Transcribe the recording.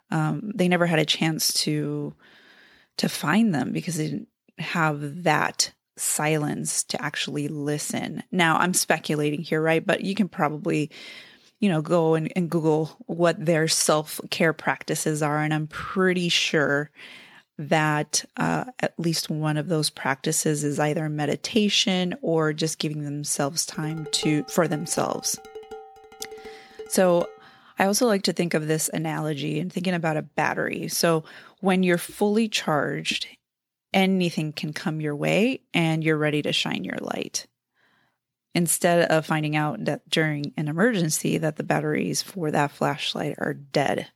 um, they never had a chance to to find them because they didn't have that silence to actually listen now i'm speculating here right but you can probably you know go and, and google what their self-care practices are and i'm pretty sure that uh, at least one of those practices is either meditation or just giving themselves time to for themselves so I also like to think of this analogy and thinking about a battery. So when you're fully charged, anything can come your way and you're ready to shine your light instead of finding out that during an emergency that the batteries for that flashlight are dead.